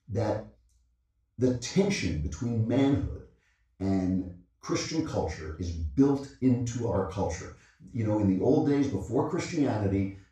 that the tension between manhood and Christian culture is built into our culture. You know, in the old days before Christianity,